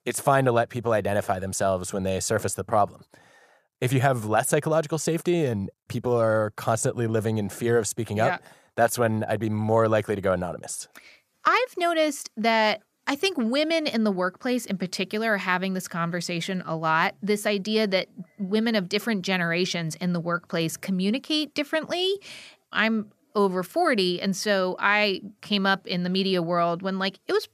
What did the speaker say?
it's fine to let people identify themselves when they surface the problem. If you have less psychological safety and people are constantly living in fear of speaking yeah. up, that's when I'd be more likely to go anonymous. I've noticed that I think women in the workplace in particular are having this conversation a lot. This idea that women of different generations in the workplace communicate differently. I'm over 40 and so I came up in the media world when like it was